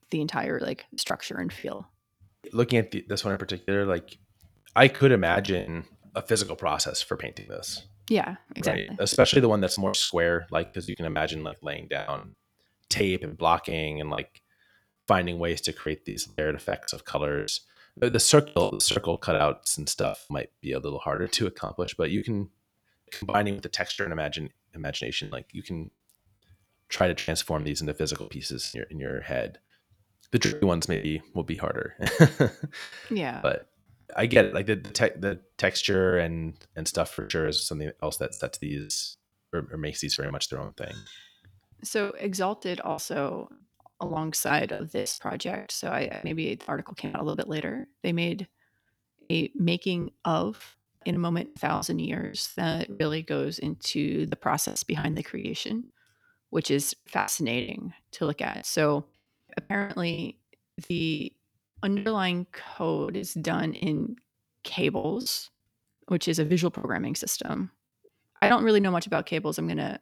the entire like structure and feel looking at the, this one in particular like I could imagine a physical process for painting this yeah exactly right? especially the one that's more square like because you can imagine like laying down tape and blocking and like finding ways to create these layered effects of colors the, the circle the circle cutouts and stuff might be a little harder to accomplish but you can combining with the texture and imagine imagination like you can try to transform these into physical pieces in your in your head the drippy ones maybe will be harder yeah but I get it. Like the the, te- the texture and and stuff for sure is something else that sets these or, or makes these very much their own thing. So exalted also alongside of this project. So I maybe the article came out a little bit later. They made a making of in a moment a thousand years that really goes into the process behind the creation, which is fascinating to look at. So apparently the underlying code is done in cables which is a visual programming system i don't really know much about cables i'm going to